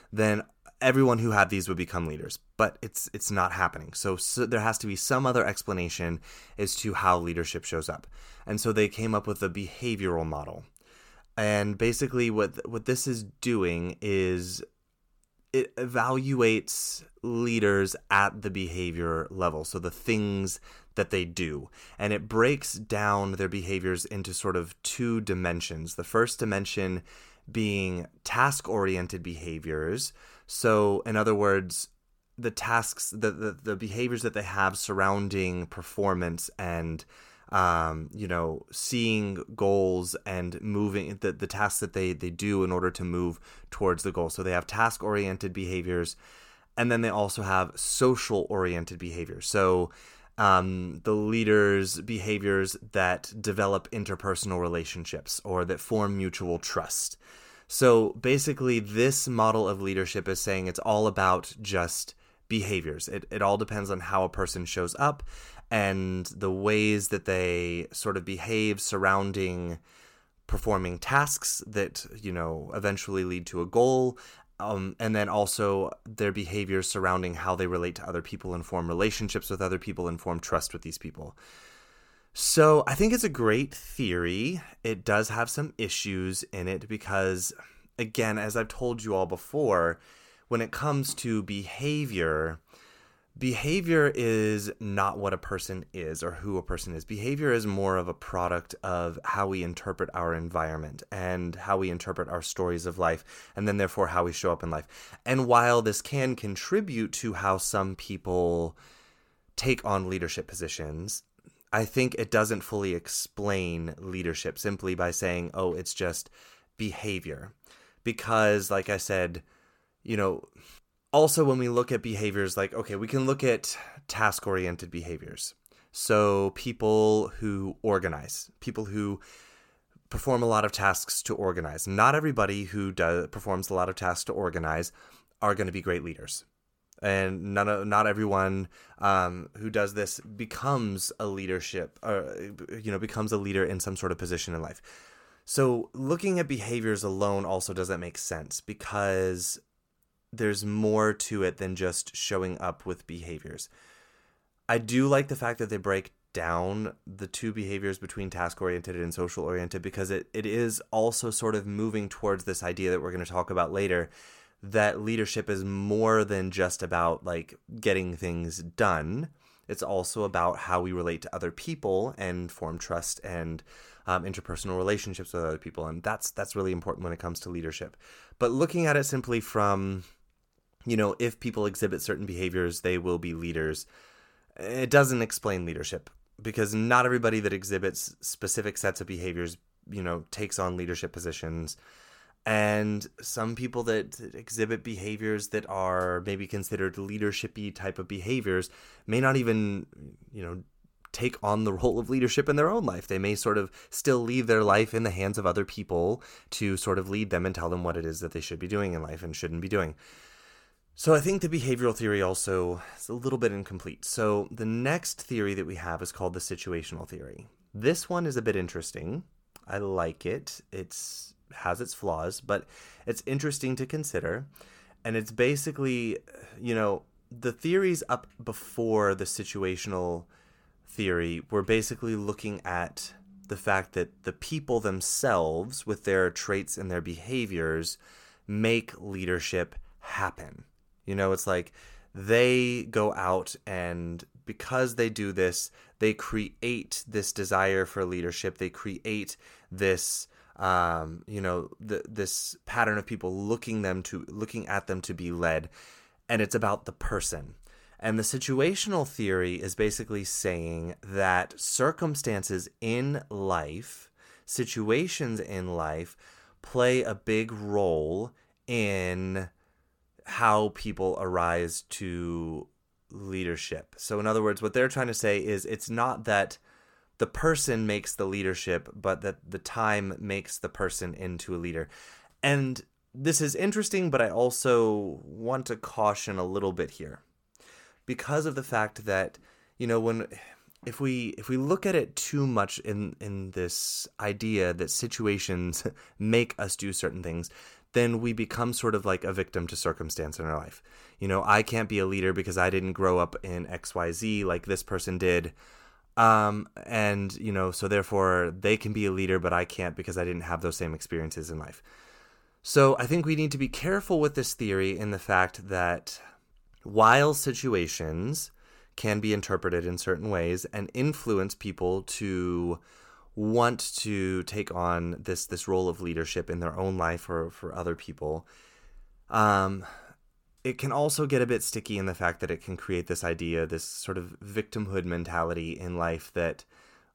then everyone who had these would become leaders but it's it's not happening so, so there has to be some other explanation as to how leadership shows up and so they came up with a behavioral model and basically what what this is doing is, it evaluates leaders at the behavior level, so the things that they do. And it breaks down their behaviors into sort of two dimensions. The first dimension being task oriented behaviors. So, in other words, the tasks, the, the, the behaviors that they have surrounding performance and, um, you know, seeing goals and moving the, the tasks that they, they do in order to move towards the goal. So they have task oriented behaviors and then they also have social oriented behaviors. So um, the leaders' behaviors that develop interpersonal relationships or that form mutual trust. So basically, this model of leadership is saying it's all about just. Behaviors. It, it all depends on how a person shows up and the ways that they sort of behave surrounding performing tasks that, you know, eventually lead to a goal. Um, and then also their behaviors surrounding how they relate to other people and form relationships with other people and form trust with these people. So I think it's a great theory. It does have some issues in it because, again, as I've told you all before. When it comes to behavior, behavior is not what a person is or who a person is. Behavior is more of a product of how we interpret our environment and how we interpret our stories of life, and then therefore how we show up in life. And while this can contribute to how some people take on leadership positions, I think it doesn't fully explain leadership simply by saying, oh, it's just behavior. Because, like I said, you know, also when we look at behaviors, like, okay, we can look at task oriented behaviors. So, people who organize, people who perform a lot of tasks to organize. Not everybody who does, performs a lot of tasks to organize are going to be great leaders. And none, not everyone um, who does this becomes a leadership, or, you know, becomes a leader in some sort of position in life. So, looking at behaviors alone also doesn't make sense because. There's more to it than just showing up with behaviors. I do like the fact that they break down the two behaviors between task-oriented and social-oriented because it it is also sort of moving towards this idea that we're going to talk about later that leadership is more than just about like getting things done. It's also about how we relate to other people and form trust and um, interpersonal relationships with other people, and that's that's really important when it comes to leadership. But looking at it simply from you know if people exhibit certain behaviors they will be leaders it doesn't explain leadership because not everybody that exhibits specific sets of behaviors you know takes on leadership positions and some people that exhibit behaviors that are maybe considered leadershipy type of behaviors may not even you know take on the role of leadership in their own life they may sort of still leave their life in the hands of other people to sort of lead them and tell them what it is that they should be doing in life and shouldn't be doing so I think the behavioral theory also is a little bit incomplete. So the next theory that we have is called the situational theory. This one is a bit interesting. I like it. It has its flaws, but it's interesting to consider. And it's basically, you know, the theories up before the situational theory were' basically looking at the fact that the people themselves, with their traits and their behaviors, make leadership happen you know it's like they go out and because they do this they create this desire for leadership they create this um you know the this pattern of people looking them to looking at them to be led and it's about the person and the situational theory is basically saying that circumstances in life situations in life play a big role in how people arise to leadership. So in other words what they're trying to say is it's not that the person makes the leadership but that the time makes the person into a leader. And this is interesting but I also want to caution a little bit here. Because of the fact that you know when if we if we look at it too much in in this idea that situations make us do certain things then we become sort of like a victim to circumstance in our life. You know, I can't be a leader because I didn't grow up in XYZ like this person did. Um, and, you know, so therefore they can be a leader, but I can't because I didn't have those same experiences in life. So I think we need to be careful with this theory in the fact that while situations can be interpreted in certain ways and influence people to. Want to take on this, this role of leadership in their own life or for other people. Um, it can also get a bit sticky in the fact that it can create this idea, this sort of victimhood mentality in life that